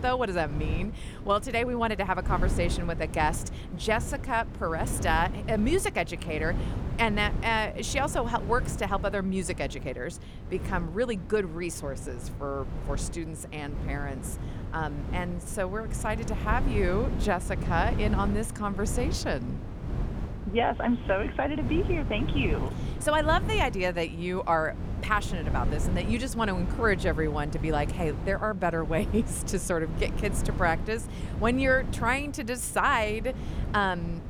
though? What does that mean? Well, today we wanted to have a conversation with a guest, Jessica jessica peresta a music educator and that uh, she also help, works to help other music educators become really good resources for for students and parents um, and so we're excited to have you jessica in on this conversation Yes, I'm so excited to be here. Thank you. So, I love the idea that you are passionate about this and that you just want to encourage everyone to be like, hey, there are better ways to sort of get kids to practice when you're trying to decide, um,